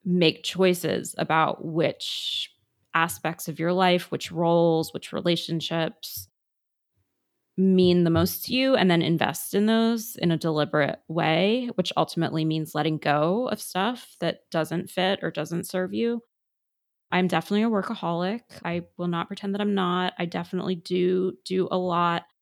make choices about which aspects of your life, which roles, which relationships mean the most to you, and then invest in those in a deliberate way, which ultimately means letting go of stuff that doesn't fit or doesn't serve you. I'm definitely a workaholic. I will not pretend that I'm not. I definitely do do a lot.